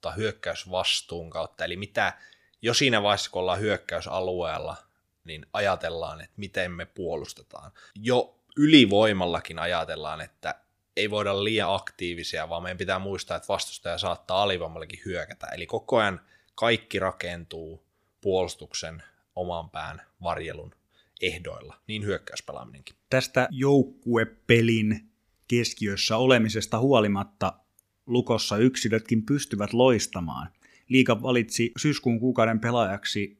hyökkäysvastuun kautta. Eli mitä jo siinä vaiheessa kun ollaan hyökkäysalueella, niin ajatellaan, että miten me puolustetaan. Jo ylivoimallakin ajatellaan, että ei voida olla liian aktiivisia, vaan meidän pitää muistaa, että vastustaja saattaa alivammallakin hyökätä. Eli koko ajan kaikki rakentuu puolustuksen oman pään varjelun ehdoilla. Niin hyökkäyspelaaminenkin. Tästä joukkuepelin keskiössä olemisesta huolimatta Lukossa yksilötkin pystyvät loistamaan. Liika valitsi syyskuun kuukauden pelaajaksi